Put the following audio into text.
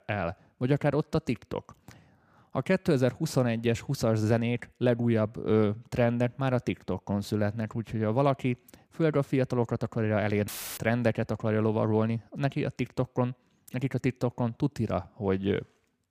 el, vagy akár ott a TikTok a 2021-es 20-as zenék legújabb trendet trendek már a TikTokon születnek, úgyhogy ha valaki főleg a fiatalokat akarja elérni, trendeket akarja lovarolni, neki a TikTokon, nekik a TikTokon tutira, hogy